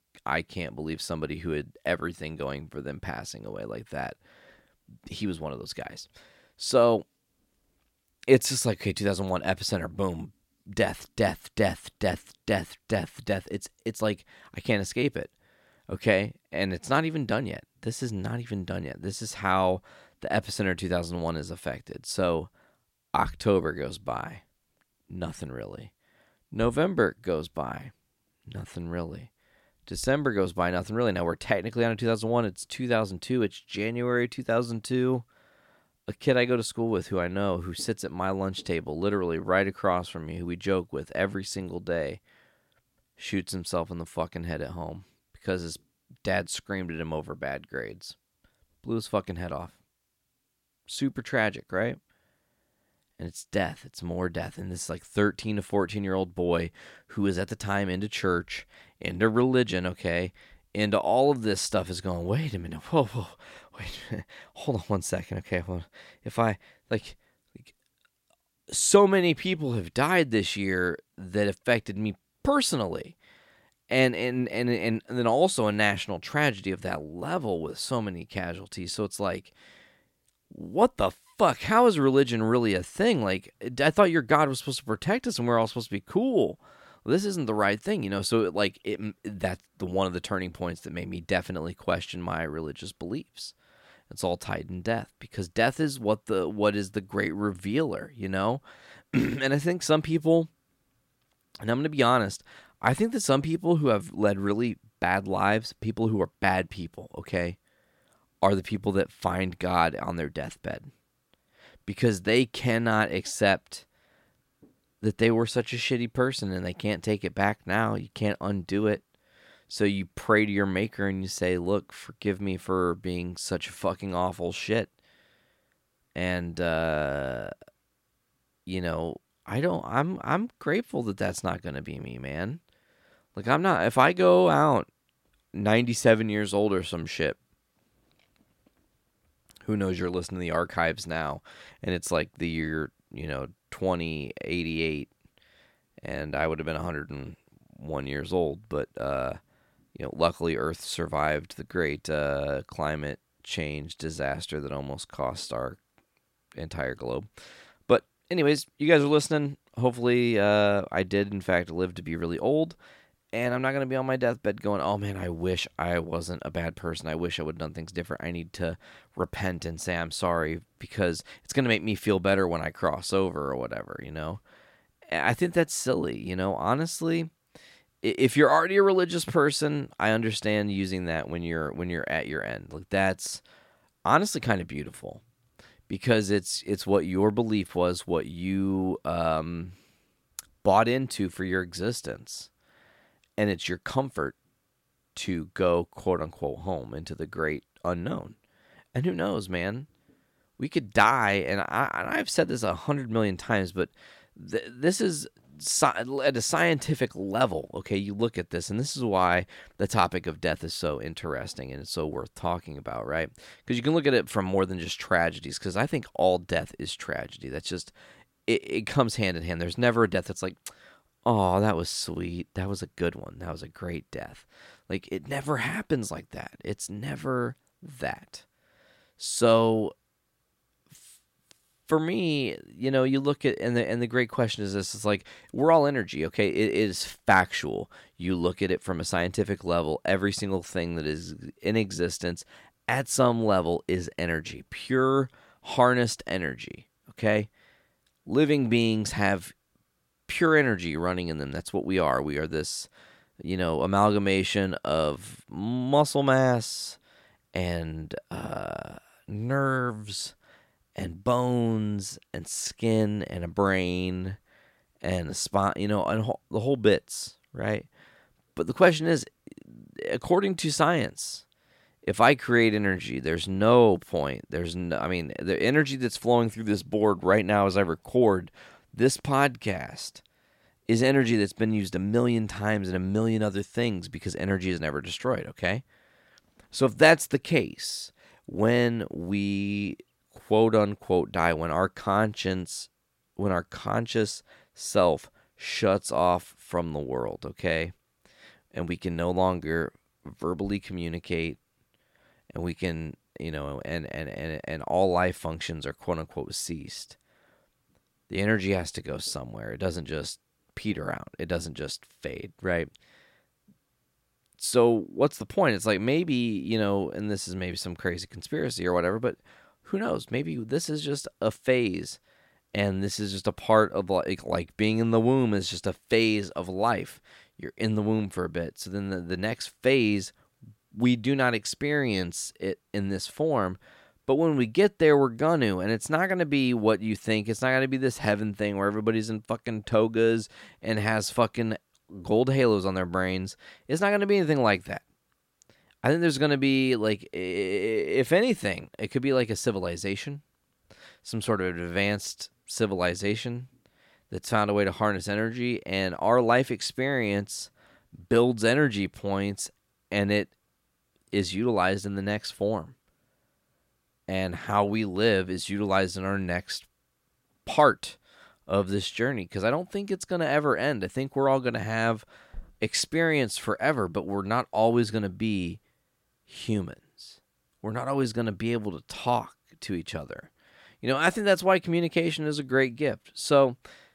i can't believe somebody who had everything going for them passing away like that he was one of those guys so it's just like okay 2001 epicenter boom death death death death death death death, death. it's it's like i can't escape it okay and it's not even done yet this is not even done yet this is how the epicenter 2001 is affected so October goes by. Nothing really. November goes by. Nothing really. December goes by. Nothing really. Now we're technically out of 2001. It's 2002. It's January 2002. A kid I go to school with who I know, who sits at my lunch table literally right across from me, who we joke with every single day, shoots himself in the fucking head at home because his dad screamed at him over bad grades. Blew his fucking head off. Super tragic, right? And it's death. It's more death. And this is like thirteen to fourteen year old boy, who is at the time into church, into religion, okay, into all of this stuff, is going. Wait a minute. Whoa, whoa. Wait. Hold on one second. Okay. Well, if I like, like, so many people have died this year that affected me personally, and, and and and and then also a national tragedy of that level with so many casualties. So it's like, what the. Fuck! How is religion really a thing? Like, I thought your God was supposed to protect us, and we're all supposed to be cool. Well, this isn't the right thing, you know. So, it, like, it, that's the one of the turning points that made me definitely question my religious beliefs. It's all tied in death because death is what the what is the great revealer, you know. and I think some people, and I'm going to be honest, I think that some people who have led really bad lives, people who are bad people, okay, are the people that find God on their deathbed. Because they cannot accept that they were such a shitty person, and they can't take it back now. You can't undo it, so you pray to your maker and you say, "Look, forgive me for being such a fucking awful shit." And uh, you know, I don't. I'm I'm grateful that that's not going to be me, man. Like I'm not. If I go out 97 years old or some shit. Who knows? You're listening to the archives now, and it's like the year, you know, 2088, and I would have been 101 years old. But uh, you know, luckily Earth survived the great uh, climate change disaster that almost cost our entire globe. But, anyways, you guys are listening. Hopefully, uh, I did in fact live to be really old. And I'm not gonna be on my deathbed going, oh man, I wish I wasn't a bad person. I wish I would have done things different. I need to repent and say I'm sorry because it's gonna make me feel better when I cross over or whatever. You know, I think that's silly. You know, honestly, if you're already a religious person, I understand using that when you're when you're at your end. Like that's honestly kind of beautiful because it's it's what your belief was, what you um, bought into for your existence. And it's your comfort to go, quote unquote, home into the great unknown. And who knows, man? We could die. And, I, and I've said this a hundred million times, but th- this is si- at a scientific level, okay? You look at this, and this is why the topic of death is so interesting and it's so worth talking about, right? Because you can look at it from more than just tragedies, because I think all death is tragedy. That's just, it, it comes hand in hand. There's never a death that's like. Oh, that was sweet. That was a good one. That was a great death. Like it never happens like that. It's never that. So, f- for me, you know, you look at and the and the great question is this: it's like we're all energy, okay? It, it is factual. You look at it from a scientific level. Every single thing that is in existence, at some level, is energy—pure, harnessed energy, okay? Living beings have. Pure energy running in them. That's what we are. We are this, you know, amalgamation of muscle mass and uh, nerves and bones and skin and a brain and a spot. You know, and the whole bits, right? But the question is, according to science, if I create energy, there's no point. There's, I mean, the energy that's flowing through this board right now as I record this podcast is energy that's been used a million times and a million other things because energy is never destroyed okay so if that's the case when we quote unquote die when our conscience when our conscious self shuts off from the world okay and we can no longer verbally communicate and we can you know and and and, and all life functions are quote unquote ceased the energy has to go somewhere. It doesn't just peter out. It doesn't just fade, right? So, what's the point? It's like maybe, you know, and this is maybe some crazy conspiracy or whatever, but who knows? Maybe this is just a phase. And this is just a part of like, like being in the womb is just a phase of life. You're in the womb for a bit. So, then the, the next phase, we do not experience it in this form. But when we get there, we're gonna, and it's not gonna be what you think. It's not gonna be this heaven thing where everybody's in fucking togas and has fucking gold halos on their brains. It's not gonna be anything like that. I think there's gonna be, like, if anything, it could be like a civilization, some sort of advanced civilization that's found a way to harness energy, and our life experience builds energy points and it is utilized in the next form. And how we live is utilized in our next part of this journey because I don't think it's going to ever end. I think we're all going to have experience forever, but we're not always going to be humans. We're not always going to be able to talk to each other. You know, I think that's why communication is a great gift. So,